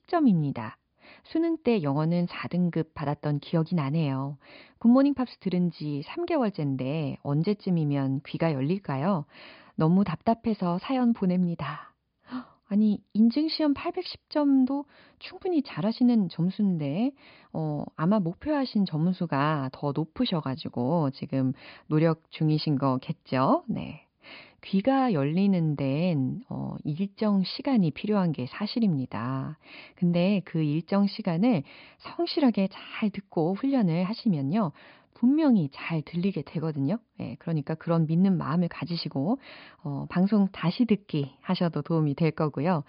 810점입니다. 수능 때 영어는 4등급 받았던 기억이 나네요. 굿모닝팝스 들은 지 3개월째인데 언제쯤이면 귀가 열릴까요? 너무 답답해서 사연 보냅니다. 아니, 인증시험 810점도 충분히 잘하시는 점수인데, 어, 아마 목표하신 점수가 더 높으셔가지고 지금 노력 중이신 거겠죠? 네. 귀가 열리는 데엔, 어, 일정 시간이 필요한 게 사실입니다. 근데 그 일정 시간을 성실하게 잘 듣고 훈련을 하시면요. 분명히 잘 들리게 되거든요. 예. 네, 그러니까 그런 믿는 마음을 가지시고 어 방송 다시 듣기 하셔도 도움이 될 거고요.